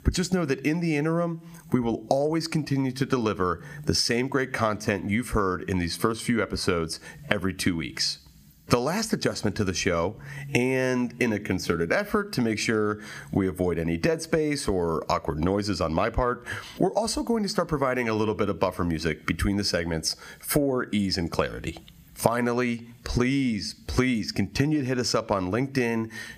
but just know that in the interim, we will always continue to deliver the same great content you've heard in these first few episodes every two weeks. The last adjustment to the show, and in a concerted effort to make sure we avoid any dead space or awkward noises on my part, we're also going to start providing a little bit of buffer music between the segments for ease and clarity. Finally, please, please continue to hit us up on LinkedIn,